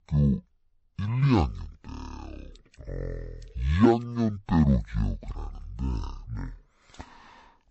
1, 2학년 때예요 어. 2학년 때로 기억을 하는데, 네.